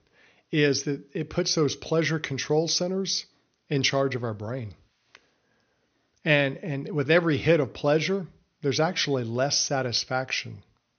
Is that it puts those pleasure control centers in charge of our brain. And, and with every hit of pleasure, there's actually less satisfaction